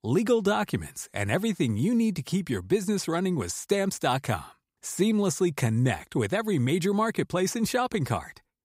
legal documents, and everything you need to keep your business running with Stamps.com seamlessly connect with every major marketplace and shopping cart.